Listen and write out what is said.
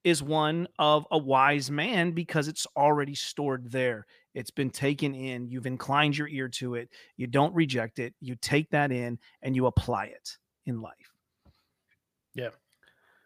is one of a wise man because it's already stored there it's been taken in you've inclined your ear to it you don't reject it you take that in and you apply it in life yeah